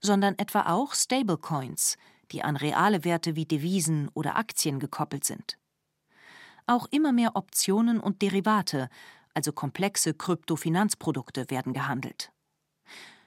sondern etwa auch Stablecoins, die an reale Werte wie Devisen oder Aktien gekoppelt sind. Auch immer mehr Optionen und Derivate, also komplexe Kryptofinanzprodukte werden gehandelt.